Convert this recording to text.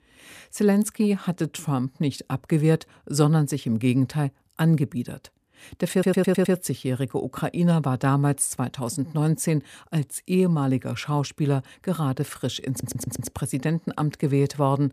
Zelensky hatte Trump nicht abgewehrt, sondern sich im Gegenteil angebiedert. Der 40-jährige Ukrainer war damals 2019 als ehemaliger Schauspieler gerade frisch ins Präsidentenamt gewählt worden,